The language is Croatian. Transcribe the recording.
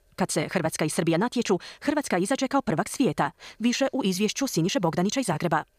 Kad se Hrvatska i Srbija natječu, Hrvatska izađe kao prvak svijeta. Više u izvješću Siniše Bogdanića iz Zagreba.